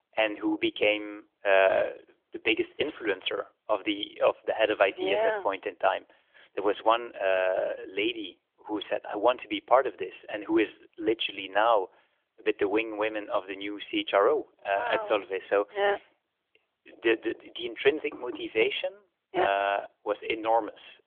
and who became uh, the biggest influencer of the of the head of IT yeah. at that point in time. There was one uh, lady who said, I want to be part of this and who is literally now a bit the wing women of the new CHRO uh, wow. at Solvay. So yeah. the, the the intrinsic motivation yeah. uh, was enormous mm-hmm.